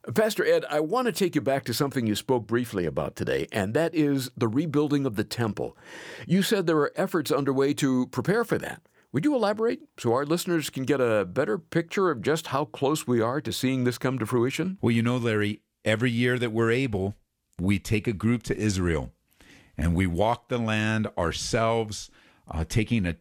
Pastor Ed, I want to take you back to something you spoke briefly about today, and that is the rebuilding of the temple. You said there are efforts underway to prepare for that. Would you elaborate so our listeners can get a better picture of just how close we are to seeing this come to fruition? Well, you know, Larry, every year that we're able, we take a group to Israel and we walk the land ourselves, uh, taking a